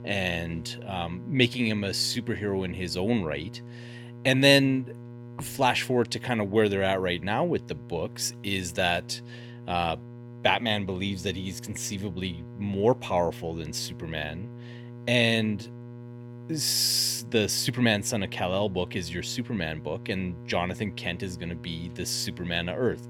and um, making him a superhero in his own right. And then flash forward to kind of where they're at right now with the books is that uh, Batman believes that he's conceivably more powerful than Superman. And the superman son of kal-el book is your superman book and jonathan kent is going to be the superman of earth